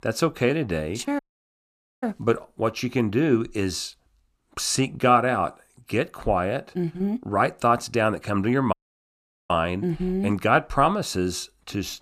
that's okay today. Sure. But what you can do is seek God out, get quiet, mm-hmm. write thoughts down that come to your mind, mm-hmm. and God promises to